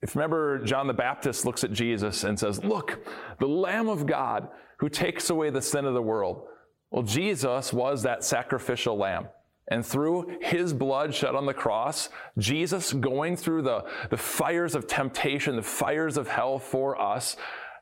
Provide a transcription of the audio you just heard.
if you remember john the baptist looks at jesus and says look the lamb of god who takes away the sin of the world well jesus was that sacrificial lamb and through his blood shed on the cross jesus going through the, the fires of temptation the fires of hell for us